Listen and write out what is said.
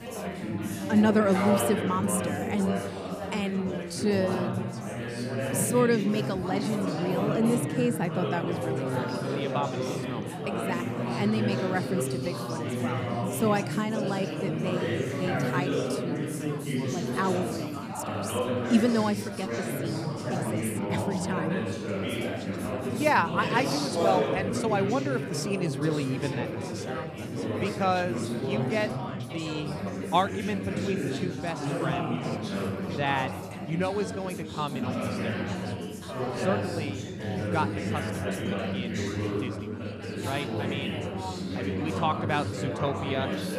another elusive monster and and to sort of make a legend real in this case i thought that was really funny with the abominable snowman exactly and they make a reference to bigfoot as well so i kind of like that they they tied it to like our real monsters even though i forget this scene exists every time yeah I, I do as well and so i wonder if the scene is really even that necessary because you get the argument between the two best friends that you know is going to come in almost every movie certainly you've gotten accustomed to it in disney movies right i mean i mean we talked about zootopia